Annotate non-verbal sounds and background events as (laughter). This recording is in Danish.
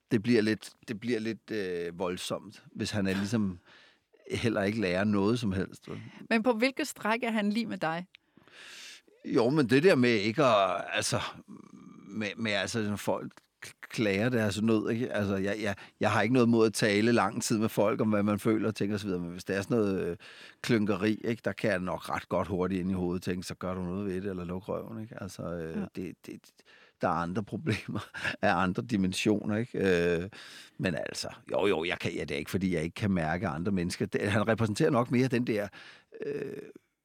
det bliver lidt, det bliver lidt, øh, voldsomt, hvis han er ligesom ja. heller ikke lærer noget som helst. Og. Men på hvilket stræk er han lige med dig? Jo, men det der med ikke at... Altså, med, med altså, folk, klare det altså noget. Ikke? Altså, jeg, jeg, jeg har ikke noget mod at tale lang tid med folk om hvad man føler og tænker osv., men hvis der er sådan noget øh, klønkeri, der kan jeg nok ret godt hurtigt ind i hovedet tænke, så gør du noget ved det, eller luk røven. Ikke? Altså, øh, ja. det, det, der er andre problemer af (laughs) andre dimensioner. Ikke? Øh, men altså, jo jo, jeg kan. Jeg ja, er det ikke, fordi jeg ikke kan mærke andre mennesker. Det, han repræsenterer nok mere den der. Øh,